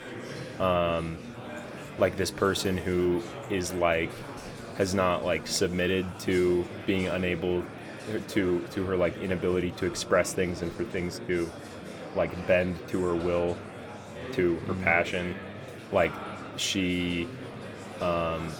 um, like this person who is like has not like submitted to being unable to to her like inability to express things and for things to like bend to her will to her mm-hmm. passion like she um